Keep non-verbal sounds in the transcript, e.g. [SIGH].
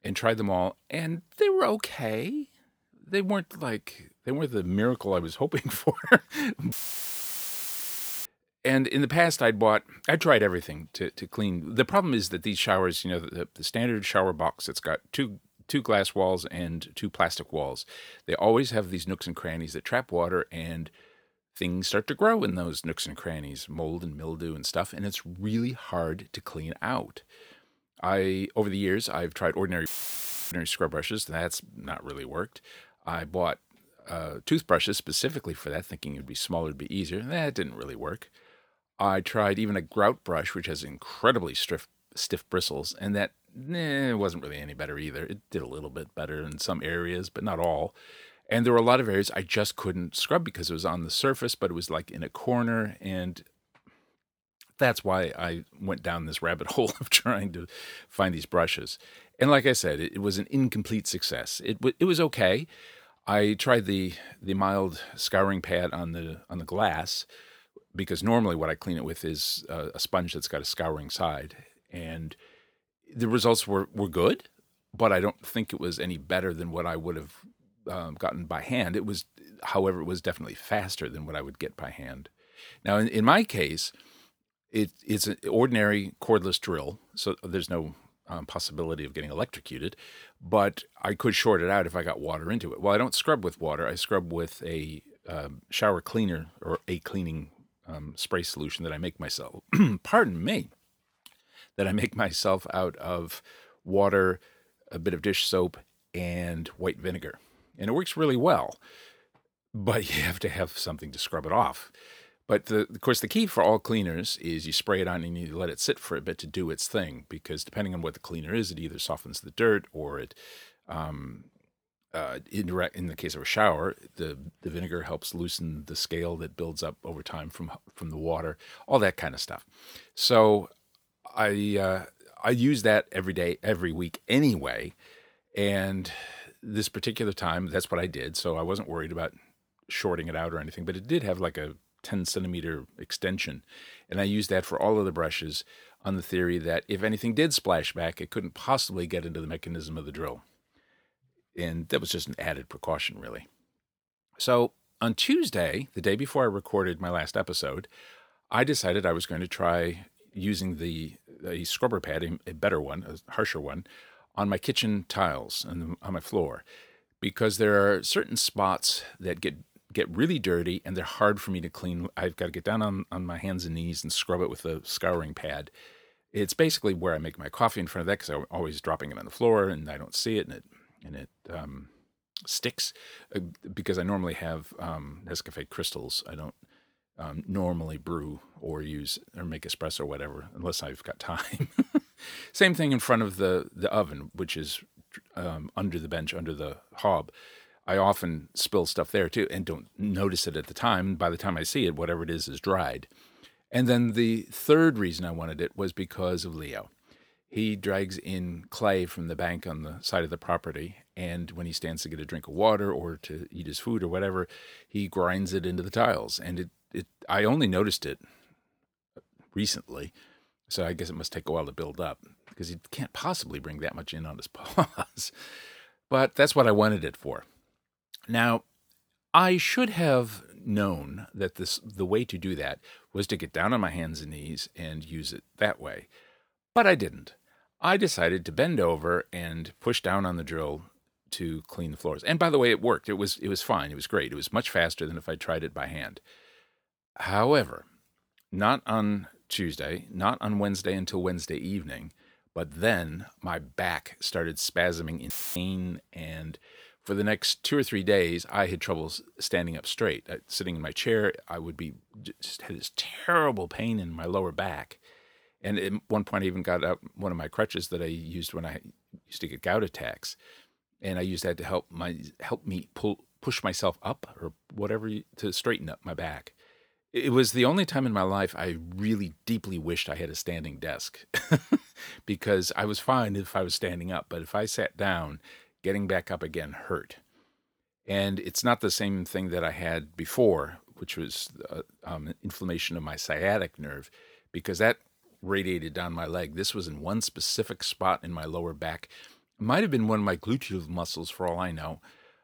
and tried them all, and they were okay. They weren't like they weren't the miracle I was hoping for, [LAUGHS] And in the past, I'd bought, I tried everything to, to clean. The problem is that these showers, you know, the, the standard shower box that's got two, two glass walls and two plastic walls, they always have these nooks and crannies that trap water, and things start to grow in those nooks and crannies, mold and mildew and stuff, and it's really hard to clean out i over the years i've tried ordinary ordinary scrub brushes and that's not really worked i bought uh, toothbrushes specifically for that thinking it'd be smaller it'd be easier that didn't really work i tried even a grout brush which has incredibly stiff, stiff bristles and that nah, it wasn't really any better either it did a little bit better in some areas but not all and there were a lot of areas i just couldn't scrub because it was on the surface but it was like in a corner and that's why I went down this rabbit hole of trying to find these brushes, and like I said, it, it was an incomplete success. It w- it was okay. I tried the the mild scouring pad on the on the glass, because normally what I clean it with is a, a sponge that's got a scouring side, and the results were were good, but I don't think it was any better than what I would have um, gotten by hand. It was, however, it was definitely faster than what I would get by hand. Now in, in my case. It, it's an ordinary cordless drill, so there's no um, possibility of getting electrocuted, but I could short it out if I got water into it. Well, I don't scrub with water. I scrub with a um, shower cleaner or a cleaning um, spray solution that I make myself, [CLEARS THROAT] pardon me, that I make myself out of water, a bit of dish soap, and white vinegar. And it works really well, but you have to have something to scrub it off. But the, of course, the key for all cleaners is you spray it on and you need to let it sit for a bit to do its thing. Because depending on what the cleaner is, it either softens the dirt or it, um, uh, in the case of a shower, the, the vinegar helps loosen the scale that builds up over time from from the water, all that kind of stuff. So I uh, I use that every day, every week anyway. And this particular time, that's what I did. So I wasn't worried about shorting it out or anything. But it did have like a 10 centimeter extension. And I used that for all of the brushes on the theory that if anything did splash back, it couldn't possibly get into the mechanism of the drill. And that was just an added precaution, really. So on Tuesday, the day before I recorded my last episode, I decided I was going to try using the scrubber pad, a better one, a harsher one, on my kitchen tiles and on my floor. Because there are certain spots that get get really dirty and they're hard for me to clean. I've got to get down on, on my hands and knees and scrub it with a scouring pad. It's basically where I make my coffee in front of that cuz I'm always dropping it on the floor and I don't see it and it and it um sticks because I normally have um Nescafe crystals. I don't um normally brew or use or make espresso or whatever unless I've got time. [LAUGHS] Same thing in front of the the oven which is um under the bench under the hob. I often spill stuff there too and don't notice it at the time. By the time I see it, whatever it is is dried. And then the third reason I wanted it was because of Leo. He drags in clay from the bank on the side of the property. And when he stands to get a drink of water or to eat his food or whatever, he grinds it into the tiles. And it, it I only noticed it recently. So I guess it must take a while to build up because he can't possibly bring that much in on his paws. [LAUGHS] but that's what I wanted it for. Now I should have known that this the way to do that was to get down on my hands and knees and use it that way but I didn't I decided to bend over and push down on the drill to clean the floors and by the way it worked it was it was fine it was great it was much faster than if I tried it by hand however not on Tuesday not on Wednesday until Wednesday evening but then my back started spasming in pain and for the next two or three days, I had trouble standing up straight. I, sitting in my chair, I would be just had this terrible pain in my lower back, and at one point, I even got out one of my crutches that I used when I used to get gout attacks, and I used that to help my help me pull push myself up or whatever to straighten up my back. It was the only time in my life I really deeply wished I had a standing desk, [LAUGHS] because I was fine if I was standing up, but if I sat down. Getting back up again hurt, and it's not the same thing that I had before, which was the, uh, um, inflammation of my sciatic nerve, because that radiated down my leg. This was in one specific spot in my lower back. Might have been one of my gluteal muscles, for all I know.